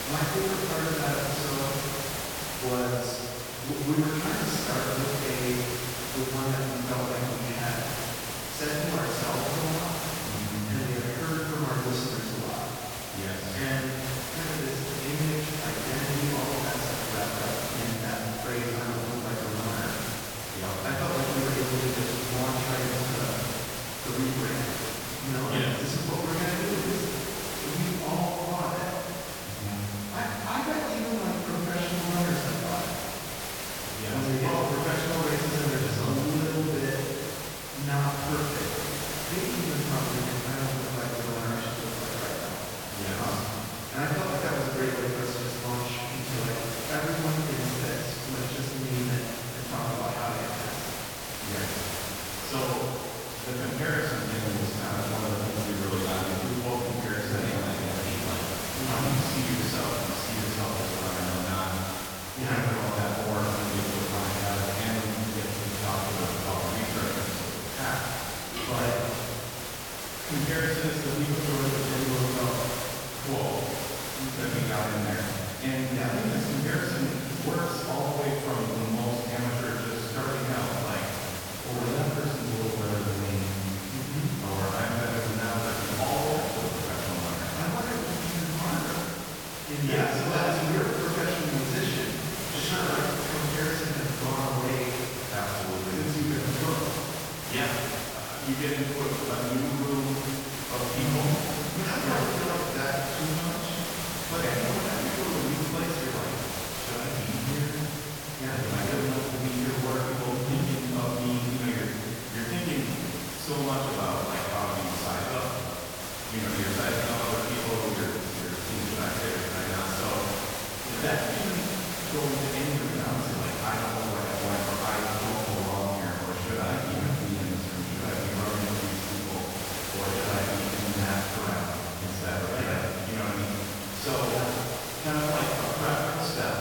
my favorite part of that episode was w- we were trying to start with a with one that we felt like we had said to ourselves a lot mm-hmm. and we had heard from our listeners a lot Yes. And kind of this image, identity, all of that stuff wrapped up in that phrase, I don't look like a runner. Yep. I felt like we were able to just launch right into the rebrand. You know, like yes. this is what we're going to do. It's, we've all thought it. Mm-hmm. I, I bet even like professional runners have thought it. Yes. When they get well, to professional races and they're mm-hmm. just a little bit not perfect. They even probably think I don't look like the runner I should look like right now. Yes, um, and I felt like that was a great way for us to just launch into like everyone thinks this. Let's just name it and talk about how to get past it. Yes, so the comparison thing was kind of one of the things we really got into, both comparison right. and identity. Like, mm-hmm. how do you see yourself? Do you see yourself as a runner or not? Yeah. We're going to talk about that more when we get to Atomic Habits, and when we get we could talk to the about the restarting episode with Hack, but. Right comparison is the thief of joy the teddy roosevelt quote mm-hmm. that we got in there and yeah. the thing is comparison works all the way from the most amateur just starting out like well, right. well that person's a little better than me mm-hmm. or i'm better than that person all the way up to the professional runner i wonder if it's even harder in yeah, that so well, that's, i mean you're a professional musician it's sure. not like comparison has gone away absolutely since you've been a pro yeah uh, you get into a, a new room of people. Mm-hmm. I mean, I don't yeah. really feel like that too much. But okay. you know, whenever you go to a new place, you're like, should I be here? Yeah, like, am I good yep. enough to be here? What are people mm-hmm. thinking of me? You know, you're you're thinking so much about like how you size up. You know, you're sizing up other people. You're you're seeing, should I fit or should I not? So, yeah, that could even. Go into any arena, honestly. Like, I don't look like a blank, or I don't belong here, or should I mm-hmm. even be in this room? Should I be running with these people, or yeah. should I be in that corral instead, or right. should I, you know what I mean? So, yeah. kind of like a practical step,